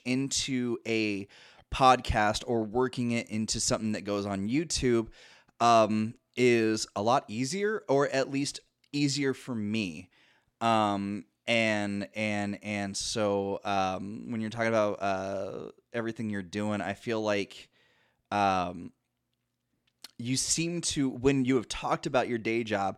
into a podcast or working it into something that goes on YouTube um, is a lot easier, or at least easier for me. Um, and and and so um, when you're talking about uh, everything you're doing, I feel like um, you seem to when you have talked about your day job